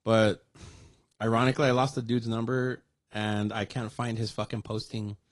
but ironically, I lost the dude's number and I can't find his fucking posting.